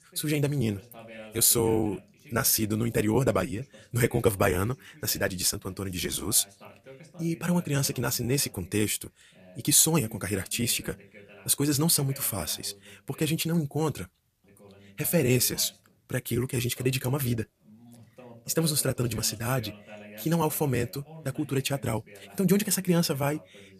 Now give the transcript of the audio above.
surge ainda menino. Eu sou nascido no interior da Bahia, no recôncavo baiano, na cidade de Santo Antônio de Jesus. E para uma criança que nasce nesse contexto e que sonha com a carreira artística, as coisas não são muito fáceis. Porque a gente não encontra referências para aquilo que a gente quer dedicar uma vida. Estamos nos tratando de uma cidade que não há o fomento da cultura teatral. Então, de onde que essa criança vai